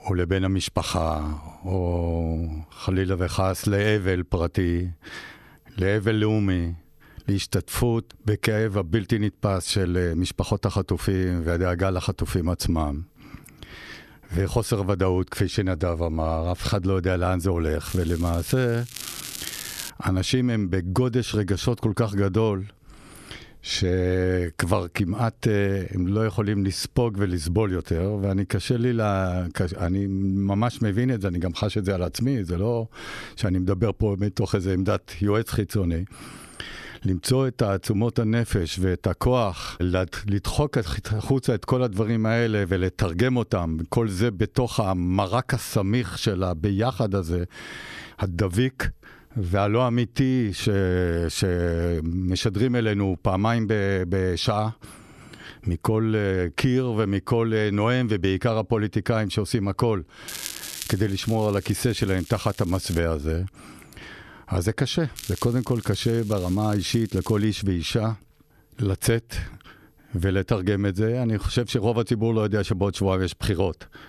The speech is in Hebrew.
או לבן המשפחה, או... חלילה וחס לאבל פרטי, לאבל לאומי, להשתתפות בכאב הבלתי נתפס של משפחות החטופים והדאגה לחטופים עצמם, וחוסר ודאות, כפי שנדב אמר, אף אחד לא יודע לאן זה הולך, ולמעשה, אנשים הם בגודש רגשות כל כך גדול. שכבר כמעט uh, הם לא יכולים לספוג ולסבול יותר, ואני קשה לי ל... אני ממש מבין את זה, אני גם חש את זה על עצמי, זה לא שאני מדבר פה מתוך איזו עמדת יועץ חיצוני. למצוא את תעצומות הנפש ואת הכוח, לדחוק חוצה את כל הדברים האלה ולתרגם אותם, כל זה בתוך המרק הסמיך של הביחד הזה, הדביק. והלא אמיתי ש... שמשדרים אלינו פעמיים בשעה מכל קיר ומכל נואם ובעיקר הפוליטיקאים שעושים הכל כדי לשמור על הכיסא שלהם תחת המסווה הזה, אז זה קשה. זה קודם כל קשה ברמה האישית לכל איש ואישה לצאת ולתרגם את זה. אני חושב שרוב הציבור לא יודע שבעוד שבועה יש בחירות.